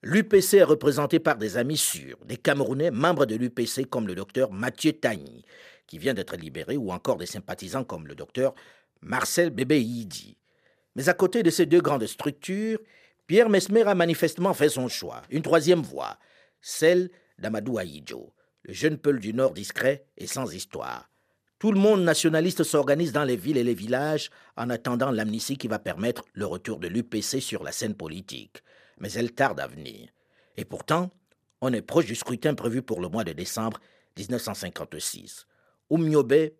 l'UPC est représenté par des amis sûrs, des Camerounais, membres de l'UPC comme le docteur Mathieu Tany, qui vient d'être libéré, ou encore des sympathisants comme le docteur Marcel Bebeïdi. Mais à côté de ces deux grandes structures, Pierre Mesmer a manifestement fait son choix, une troisième voie, celle D'Amadou Aïdjo, le jeune peuple du Nord discret et sans histoire. Tout le monde nationaliste s'organise dans les villes et les villages en attendant l'amnistie qui va permettre le retour de l'UPC sur la scène politique. Mais elle tarde à venir. Et pourtant, on est proche du scrutin prévu pour le mois de décembre 1956. oumyobé